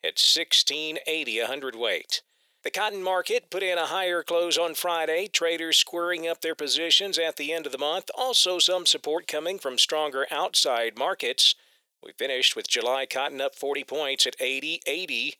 100 weight the cotton market put in a higher close on Friday, traders squaring up their positions at the end of the month. Also some support coming from stronger outside markets. We finished with July cotton up forty points at eighty eighty,